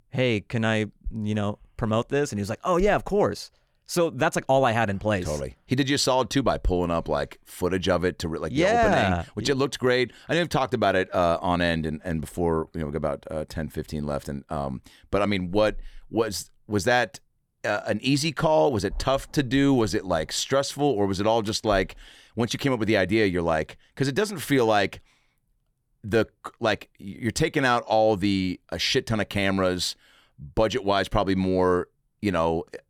hey, can I, you know, promote this? And he was like, oh, yeah, of course. So that's like all I had in place. Totally. He did you a solid too by pulling up like footage of it to re- like the yeah. opening which yeah. it looked great. I didn't have talked about it uh, on end and, and before, you know, about uh 10 15 left and um, but I mean, what was was that uh, an easy call? Was it tough to do? Was it like stressful or was it all just like once you came up with the idea you're like cuz it doesn't feel like the like you're taking out all the a shit ton of cameras budget-wise probably more you know,